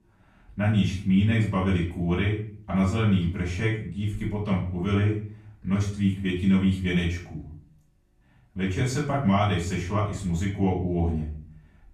na níž kmínek zbavili kůry a na zelený vršek dívky potom uvili množství květinových věnečků. Večer se pak mádež sešla i s muzikou u ohně.